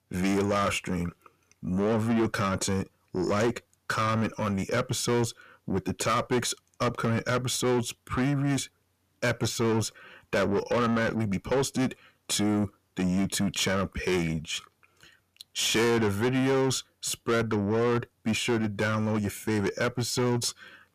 via live stream. More video content like, comment on the episodes with the topics, upcoming episodes, previous episodes that will automatically be posted to the YouTube channel page. Share the videos, spread the word. Be sure to download your favorite episodes.